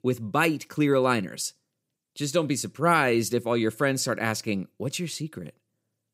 with bite clear aligners just don't be surprised if all your friends start asking what's your secret